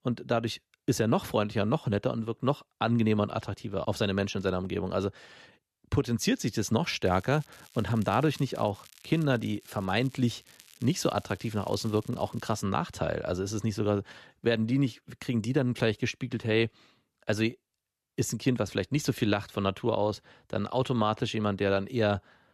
Und dadurch ist er noch freundlicher, noch netter und wirkt noch angenehmer und attraktiver auf seine Menschen in seiner Umgebung. Also potenziert sich das noch stärker und haben dadurch nicht auch Kinder, die vermeintlich nicht so attraktiv nach außen wirken, auch einen krassen Nachteil. Also ist es nicht sogar, werden die nicht, kriegen die dann vielleicht gespiegelt, hey, also, ist ein Kind, was vielleicht nicht so viel lacht von Natur aus, dann automatisch jemand, der dann eher